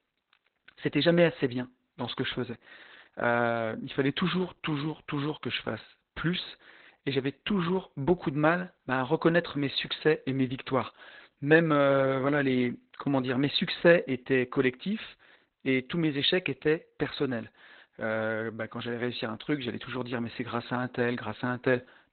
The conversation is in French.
c'était jamais assez bien dans ce que je faisais. Euh, il fallait toujours, toujours, toujours que je fasse plus, et j'avais toujours beaucoup de mal ben, à reconnaître mes succès et mes victoires. Même euh, voilà les, comment dire, mes succès étaient collectifs et tous mes échecs étaient personnels. Euh, ben, quand j'allais réussir un truc, j'allais toujours dire mais c'est grâce à un tel, grâce à un tel.